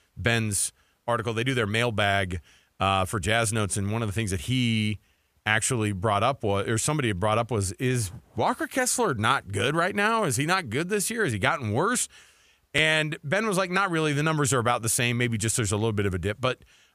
Ben's. Article, they do their mailbag uh, for Jazz Notes. And one of the things that he actually brought up was, or somebody had brought up was, is Walker Kessler not good right now? Is he not good this year? Has he gotten worse? And Ben was like, not really. The numbers are about the same. Maybe just there's a little bit of a dip. But